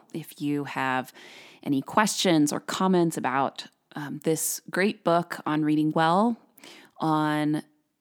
if you have. Any questions or comments about um, this great book on reading well, on